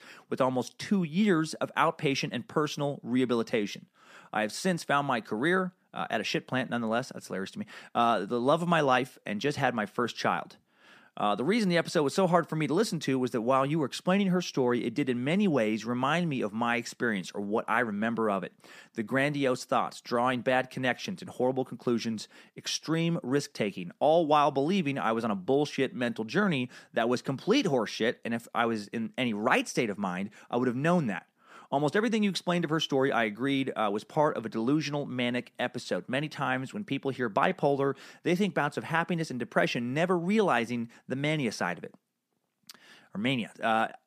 with almost two years of outpatient and personal rehabilitation. I have since found my career uh, at a shit plant, nonetheless. That's hilarious to me. Uh, the love of my life and just had my first child. Uh, the reason the episode was so hard for me to listen to was that while you were explaining her story, it did in many ways remind me of my experience or what I remember of it. The grandiose thoughts, drawing bad connections and horrible conclusions, extreme risk taking, all while believing I was on a bullshit mental journey that was complete horseshit. And if I was in any right state of mind, I would have known that. Almost everything you explained of her story, I agreed, uh, was part of a delusional manic episode. Many times, when people hear bipolar, they think bouts of happiness and depression, never realizing the mania side of it. Or mania.